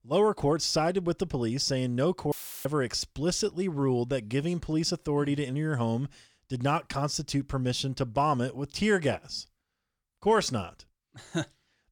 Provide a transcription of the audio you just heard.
Lower courts sided with the police saying no court ever explicitly ruled that giving police authority to enter your home did not constitute permission to bomb it with tear gas. Of course not.